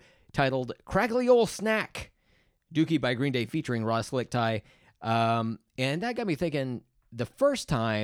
titled Crackly Old Snack Dookie by Green Day featuring Ross Licktie. Um, and that got me thinking the first